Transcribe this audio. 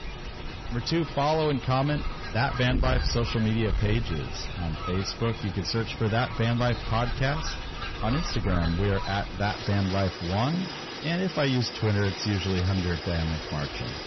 Number 2, follow and comment that Bandlife social media pages on Facebook. You can search for that Band Life podcast. On Instagram, we are at that Bandlife1 and if I use Twitter, it's usually 100 dynamic marching.